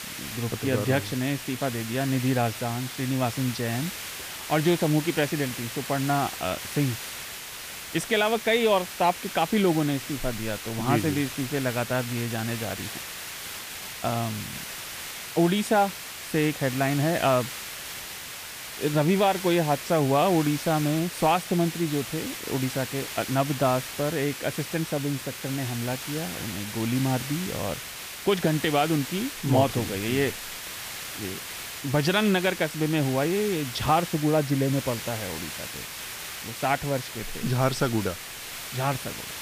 group के अध्यक्ष ने इस्तीफा दे दिया निधि राजदान श्रीनिवासन जैन और जो समूह की प्रेसिडेंट थी सुपर्णा सिंह इसके अलावा कई और स्टाफ के काफी लोगों ने इस्तीफा दिया तो वहां से भी इस्तीफे लगातार दिए जाने जा रही हैं उड़ीसा से एक हेडलाइन है अब रविवार को यह हादसा हुआ उड़ीसा में स्वास्थ्य मंत्री जो थे उड़ीसा के नब पर एक असिस्टेंट सब इंस्पेक्टर ने हमला किया उन्हें गोली मार दी और कुछ घंटे बाद उनकी मौत, हो गई ये ये बजरंग नगर कस्बे में हुआ ये झारसुगुड़ा जिले में पड़ता है उड़ीसा के वो 60 वर्ष के थे झारसागुड़ा